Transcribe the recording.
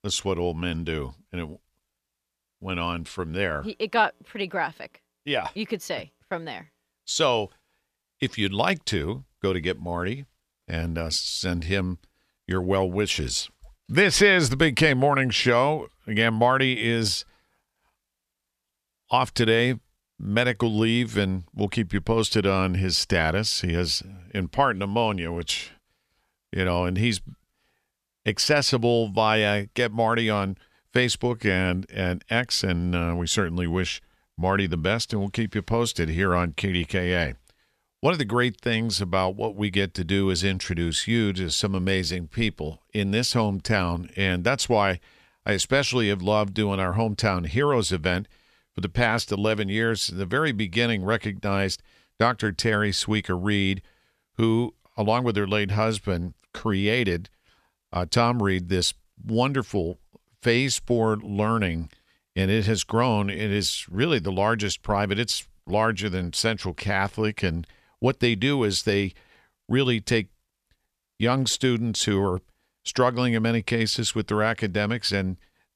That's what old men do, and it. Went on from there. He, it got pretty graphic. Yeah. You could say from there. So if you'd like to go to Get Marty and uh, send him your well wishes. This is the Big K Morning Show. Again, Marty is off today, medical leave, and we'll keep you posted on his status. He has in part pneumonia, which, you know, and he's accessible via Get Marty on facebook and and x and uh, we certainly wish marty the best and we'll keep you posted here on kdka one of the great things about what we get to do is introduce you to some amazing people in this hometown and that's why i especially have loved doing our hometown heroes event for the past 11 years the very beginning recognized dr terry suika reed who along with her late husband created uh, tom reed this wonderful Phase four learning, and it has grown. It is really the largest private. It's larger than Central Catholic. And what they do is they really take young students who are struggling in many cases with their academics. And